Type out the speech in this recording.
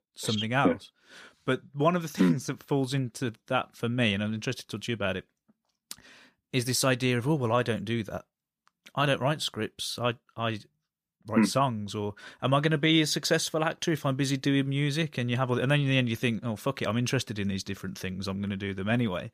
th- something else. True. But one of the things that falls into that for me, and I'm interested to talk to you about it, is this idea of, Oh, well I don't do that. I don't write scripts. I I Write songs, or am I going to be a successful actor if I'm busy doing music? And you have, all the, and then in the end, you think, "Oh, fuck it! I'm interested in these different things. I'm going to do them anyway."